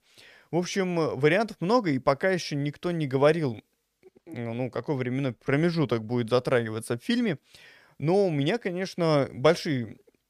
В общем, вариантов много, и пока еще никто не говорил, ну, какой временной промежуток будет затрагиваться в фильме. Но у меня, конечно, большие